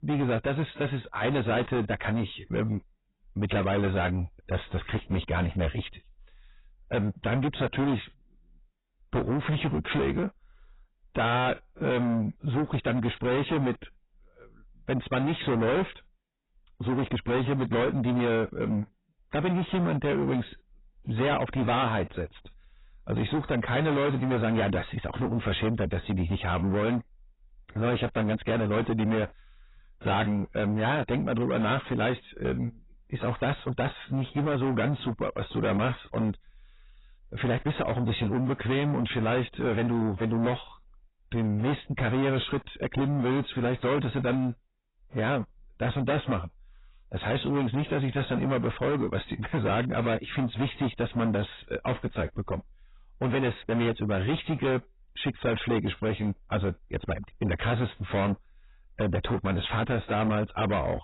wie gesagt, das ist, das ist eine Seite. Da kann ich ähm, mittlerweile sagen, das, das kriegt mich gar nicht mehr richtig. Ähm, dann gibt es natürlich berufliche Rückschläge. Da ähm, suche ich dann Gespräche mit, wenn es mal nicht so läuft, suche ich Gespräche mit Leuten, die mir, ähm, da bin ich jemand, der übrigens sehr auf die Wahrheit setzt. Also ich suche dann keine Leute, die mir sagen, ja, das ist auch eine Unverschämtheit, dass sie dich nicht haben wollen. Also ich habe dann ganz gerne Leute, die mir sagen, ähm, ja, denk mal drüber nach, vielleicht ähm, ist auch das und das nicht immer so ganz super, was du da machst. Und vielleicht bist du auch ein bisschen unbequem und vielleicht wenn du wenn du noch den nächsten Karriereschritt erklimmen willst vielleicht solltest du dann ja das und das machen das heißt übrigens nicht dass ich das dann immer befolge was die mir sagen aber ich finde es wichtig dass man das aufgezeigt bekommt und wenn es wenn wir jetzt über richtige Schicksalsschläge sprechen also jetzt mal in der krassesten Form der Tod meines Vaters damals aber